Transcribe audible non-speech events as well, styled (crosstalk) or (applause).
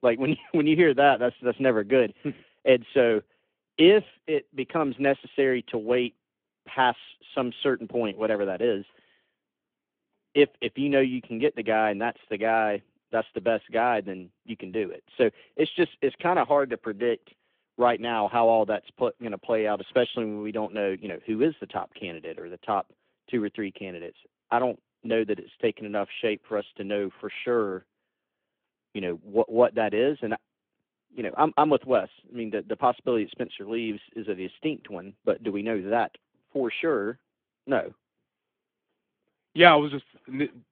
Like when you, when you hear that, that's that's never good. (laughs) and so, if it becomes necessary to wait past some certain point, whatever that is, if if you know you can get the guy and that's the guy, that's the best guy, then you can do it. So it's just it's kind of hard to predict. Right now, how all that's going to play out, especially when we don't know, you know, who is the top candidate or the top two or three candidates. I don't know that it's taken enough shape for us to know for sure, you know what what that is. And, I, you know, I'm I'm with Wes. I mean, the the possibility that Spencer leaves is a distinct one, but do we know that for sure? No. Yeah, I was just.